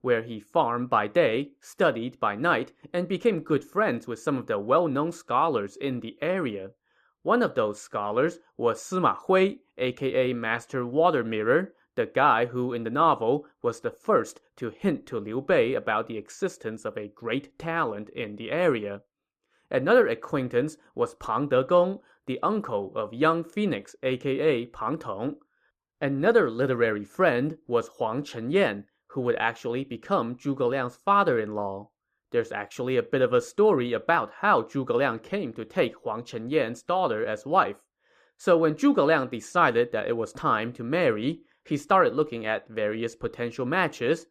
where he farmed by day studied by night and became good friends with some of the well-known scholars in the area one of those scholars was sima hui aka master water mirror the guy who in the novel was the first to hint to liu bei about the existence of a great talent in the area another acquaintance was pang degong the uncle of young phoenix aka pang tong another literary friend was huang chenyan who would actually become Zhuge Liang's father in law? There's actually a bit of a story about how Zhuge Liang came to take Huang Chen daughter as wife. So when Zhuge Liang decided that it was time to marry, he started looking at various potential matches.